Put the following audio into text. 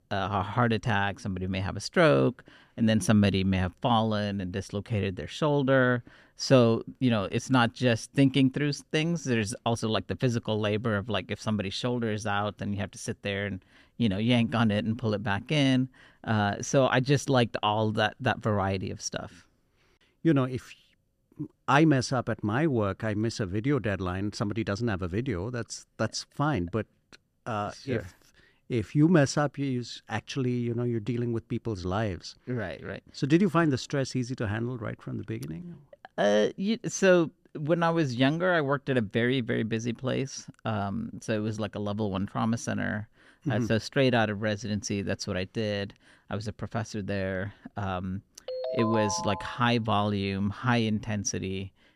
a heart attack somebody may have a stroke and then somebody may have fallen and dislocated their shoulder so you know it's not just thinking through things there's also like the physical labor of like if somebody's shoulder is out then you have to sit there and you know yank on it and pull it back in uh, so i just liked all that that variety of stuff you know if I mess up at my work. I miss a video deadline. Somebody doesn't have a video. That's that's fine. But uh, sure. if if you mess up, you use actually you know you're dealing with people's lives. Right. Right. So did you find the stress easy to handle right from the beginning? Uh, so when I was younger, I worked at a very very busy place. Um, so it was like a level one trauma center. Mm-hmm. Uh, so straight out of residency, that's what I did. I was a professor there. Um, it was like high volume, high intensity